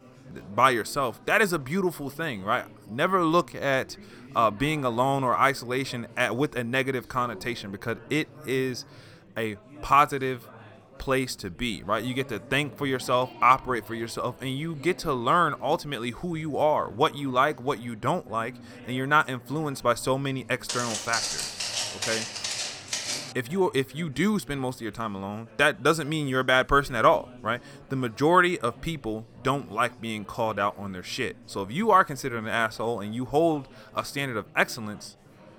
By yourself, that is a beautiful thing, right? Never look at uh, being alone or isolation at, with a negative connotation because it is a positive place to be, right? You get to think for yourself, operate for yourself, and you get to learn ultimately who you are, what you like, what you don't like, and you're not influenced by so many external factors, okay? If you if you do spend most of your time alone, that doesn't mean you're a bad person at all, right? The majority of people don't like being called out on their shit. So if you are considered an asshole and you hold a standard of excellence,